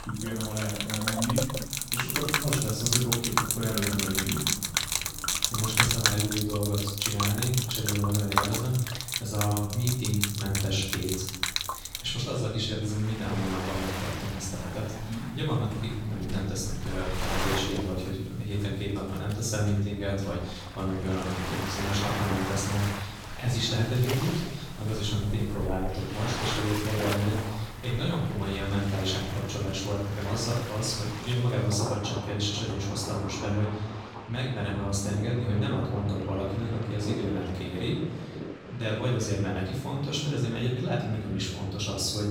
ahol el tudnánk menni, és akkor most lesz az, hogy oké, okay, akkor előre beírjuk. Én most kezdtem el egy új dolgot csinálni, és egyenlőre nagyon élvezem, ez a meeting mentes hét. És most azzal kísérletezem, hogy minden hónapban megtartom ezt a hetet. Mm. Ugye vannak, akik mondjuk nem tesznek, talán te is ilyen vagy, hogy héten két napra nem teszel meetinget, vagy vannak olyanok, akik egy bizonyos napra nem tesznek. Ez is lehet egy jó út, meg az is, amit én próbálgatok most, és hogy ez valójában egy, nagyon komoly ilyen mentális átkapcsolás volt nekem az, az hogy önmagában szabadságkérdés, és ez is hoztam most be, hogy megmerem azt engedni, hogy nemet mondok valakinek, aki az időmet kéri, de vagy azért, mert neki fontos, vagy azért, mert egyébként lehet, hogy nekem is fontos az, hogy,